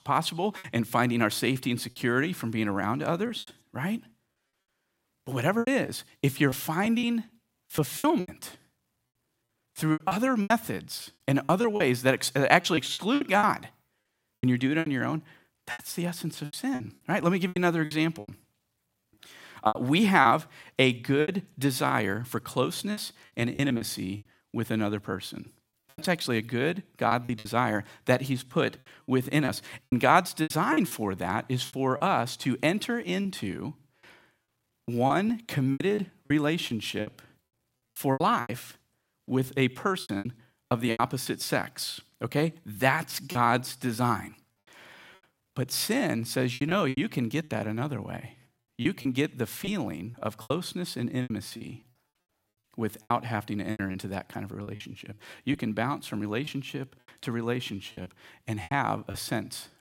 and finding our safety and security from being around others, right? But whatever it is, if you're finding fulfillment through other methods and other ways that, ex- that actually exclude God and you're doing it on your own, that's the essence of sin, right? Let me give you another example. Uh, we have a good desire for closeness and intimacy. With another person. That's actually a good, godly desire that He's put within us. And God's design for that is for us to enter into one committed relationship for life with a person of the opposite sex. Okay? That's God's design. But sin says, you know, you can get that another way. You can get the feeling of closeness and intimacy. Without having to enter into that kind of a relationship, you can bounce from relationship to relationship and have a sense